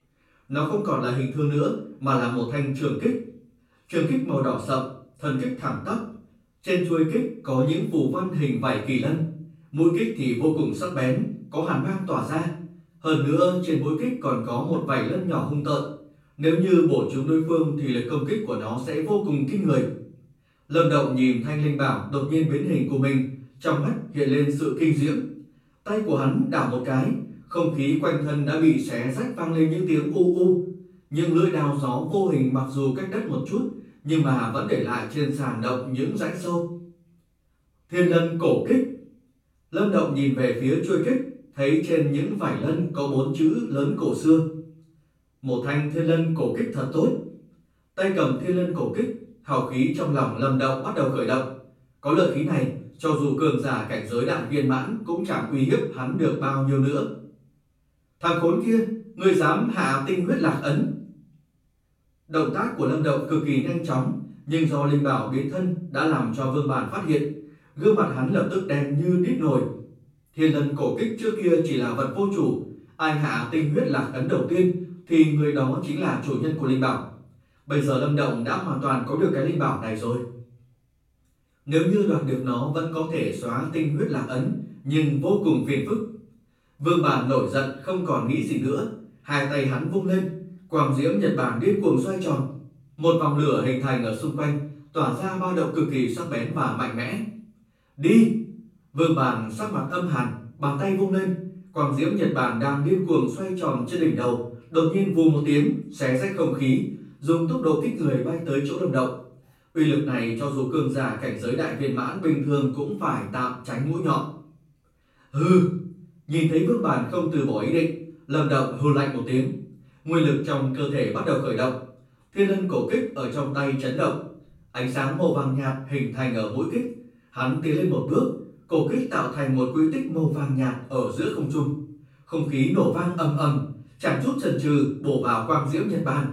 Nó không còn là hình thương nữa mà là một thanh trường kích. Trường kích màu đỏ sậm, thân kích thẳng tắp. Trên chuôi kích có những phù văn hình vảy kỳ lân, mũi kích thì vô cùng sắc bén, có hàn mang tỏa ra. Hơn nữa, trên mũi kích còn có một vảy lân nhỏ hung tợn. Nếu như bổ chúng đối phương thì lực công kích của nó sẽ vô cùng kinh người. Lâm Động nhìn Thanh Linh Bảo đột nhiên biến hình của mình, trong mắt hiện lên sự kinh diễm. Tay của hắn đảo một cái, không khí quanh thân đã bị xé rách vang lên những tiếng u u. Những lưỡi đào gió vô hình mặc dù cách đất một chút, nhưng mà vẫn để lại trên sàn động những rãnh sâu. Thiên lân cổ kích Lâm Động nhìn về phía chuôi kích, thấy trên những vải lân có bốn chữ lớn cổ xưa. Một thanh thiên lân cổ kích thật tốt. Tay cầm thiên lân cổ kích, hào khí trong lòng Lâm Động bắt đầu khởi động. Có lợi khí này, cho dù cường giả cảnh giới đại viên mãn cũng chẳng uy hiếp hắn được bao nhiêu nữa. Thằng khốn kia, người dám hạ tinh huyết lạc ấn. Động tác của Lâm Động cực kỳ nhanh chóng, nhưng do linh bảo biến thân đã làm cho vương bản phát hiện Gương mặt hắn lập tức đen như đít nồi. Thiên Lần cổ kích trước kia chỉ là vật vô chủ, ai hạ tinh huyết lạc ấn đầu tiên thì người đó chính là chủ nhân của linh bảo. Bây giờ Lâm động đã hoàn toàn có được cái linh bảo này rồi. Nếu như đoạt được nó vẫn có thể xóa tinh huyết lạc ấn, nhưng vô cùng phiền phức. Vương Bàn nổi giận không còn nghĩ gì nữa, hai tay hắn vung lên, quang diễm Nhật Bản điên cuồng xoay tròn, một vòng lửa hình thành ở xung quanh, tỏa ra ba động cực kỳ sắc bén và mạnh mẽ đi vương bàn sắc mặt âm hàn bàn tay vung lên quang diễm nhật bản đang liên cuồng xoay tròn trên đỉnh đầu đột nhiên vù một tiếng xé rách không khí dùng tốc độ kích người bay tới chỗ lâm động uy lực này cho dù cường giả cảnh giới đại viên mãn bình thường cũng phải tạm tránh mũi nhọn hư nhìn thấy vương bàn không từ bỏ ý định lâm động hư lạnh một tiếng nguyên lực trong cơ thể bắt đầu khởi động thiên lân cổ kích ở trong tay chấn động ánh sáng màu vàng nhạt hình thành ở mũi kích Hắn tiến lên một bước, cổ kích tạo thành một quỹ tích màu vàng nhạt ở giữa không trung. Không khí nổ vang âm âm, chẳng chút chần trừ bổ vào quang diễm Nhật Bàn.